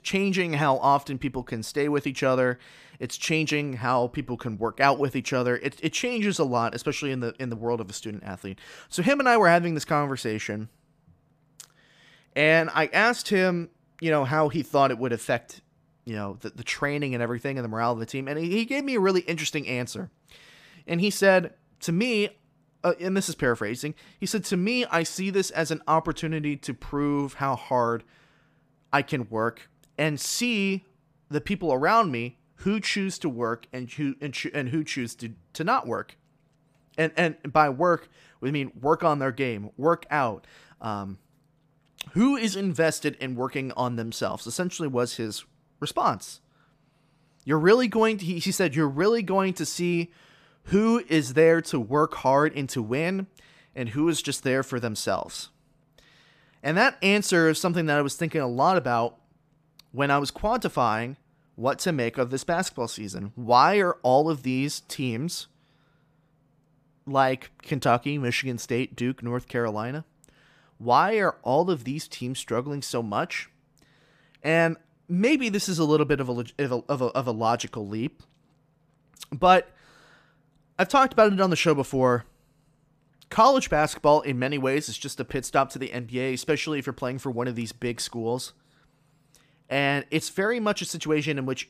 changing how often people can stay with each other it's changing how people can work out with each other it, it changes a lot especially in the in the world of a student athlete so him and I were having this conversation and I asked him you know how he thought it would affect you know the, the training and everything and the morale of the team and he gave me a really interesting answer and he said to me uh, and this is paraphrasing he said to me I see this as an opportunity to prove how hard I can work and see the people around me who choose to work and who and, cho- and who choose to, to not work. And, and by work, we mean work on their game, work out. Um, who is invested in working on themselves, essentially was his response. You're really going to, he, he said, you're really going to see who is there to work hard and to win and who is just there for themselves. And that answer is something that I was thinking a lot about when I was quantifying what to make of this basketball season. Why are all of these teams like Kentucky, Michigan State, Duke, North Carolina? Why are all of these teams struggling so much? And maybe this is a little bit of a of a of a logical leap, but I've talked about it on the show before. College basketball, in many ways, is just a pit stop to the NBA, especially if you're playing for one of these big schools. And it's very much a situation in which